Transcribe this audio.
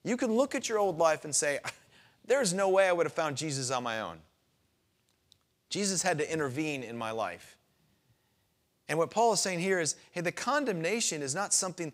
You can look at your old life and say, "There is no way I would have found Jesus on my own. Jesus had to intervene in my life." And what Paul is saying here is, "Hey, the condemnation is not something